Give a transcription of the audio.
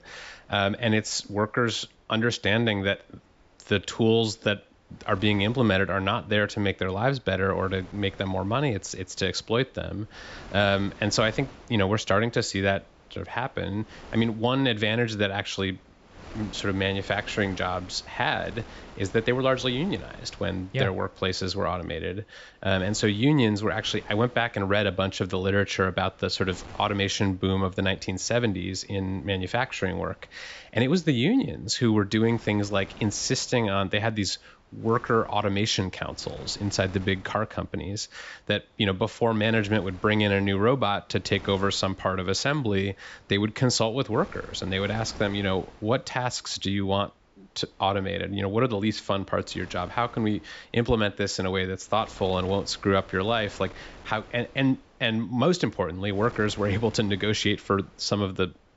um, and it's workers understanding that the tools that are being implemented are not there to make their lives better or to make them more money it's it's to exploit them um, and so i think you know we're starting to see that sort of happen i mean one advantage that actually Sort of manufacturing jobs had is that they were largely unionized when yeah. their workplaces were automated. Um, and so unions were actually, I went back and read a bunch of the literature about the sort of automation boom of the 1970s in manufacturing work. And it was the unions who were doing things like insisting on, they had these. Worker automation councils inside the big car companies that you know before management would bring in a new robot to take over some part of assembly, they would consult with workers and they would ask them, you know, what tasks do you want to automate? It you know what are the least fun parts of your job? How can we implement this in a way that's thoughtful and won't screw up your life? Like how and and and most importantly, workers were able to negotiate for some of the